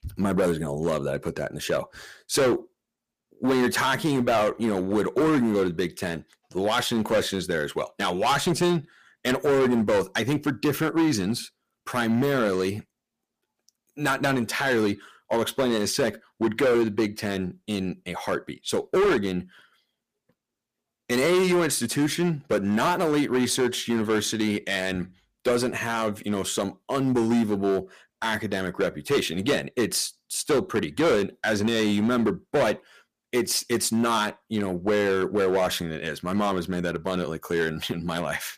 my brother's gonna love that I put that in the show. So when you're talking about, you know, would Oregon go to the Big Ten, the Washington question is there as well. Now, Washington and Oregon both, I think for different reasons primarily not not entirely I'll explain it in a sec would go to the Big Ten in a heartbeat. So Oregon, an AAU institution, but not an elite research university and doesn't have, you know, some unbelievable academic reputation. Again, it's still pretty good as an AAU member, but it's it's not, you know, where where Washington is. My mom has made that abundantly clear in, in my life